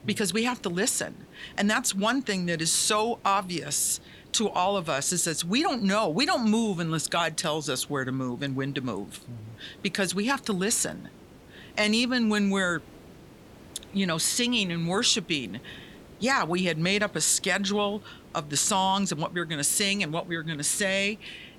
Because we have to listen. And that's one thing that is so obvious to all of us is that we don't know. We don't move unless God tells us where to move and when to move. Mm-hmm. Because we have to listen. And even when we're, you know, singing and worshiping, yeah, we had made up a schedule of the songs and what we were going to sing and what we were going to say.